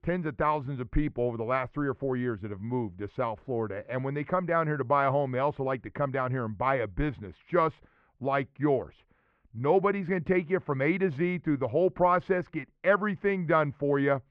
tens of thousands of people over the last three or four years that have moved to south florida and when they come down here to buy a home they also like to come down here and buy a business just like yours nobody's going to take you from a to z through the whole process get everything done for you